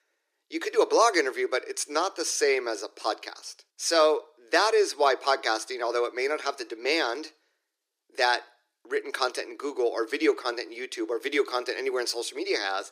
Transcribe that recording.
You could do a blog interview, but it's not the same as a podcast. So that is why podcasting, although it may not have the demand that written content in google or video content in youtube or video content anywhere in social media has